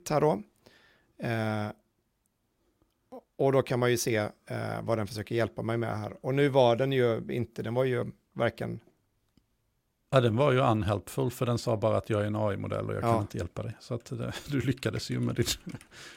här då. Och då kan man ju se vad den försöker hjälpa mig med här. Och nu var den ju inte, den var ju verkligen... Ja, den var ju unhelpful för den sa bara att jag är en AI-modell och jag ja. kan inte hjälpa dig. Så att, du lyckades ju med det.